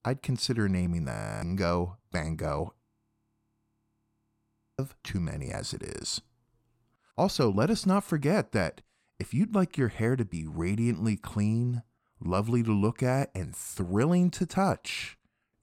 I'd consider naming them Bingo, Bango, have too many as it is. Also, let us not forget that if you'd like your hair to be radiantly clean, lovely to look at, and thrilling to touch,